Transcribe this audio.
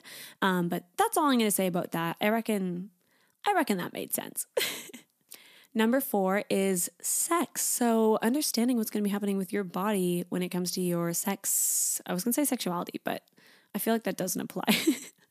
um, but that's all i'm going to say about that i reckon i reckon that made sense number four is sex so understanding what's going to be happening with your body when it comes to your sex i was going to say sexuality but i feel like that doesn't apply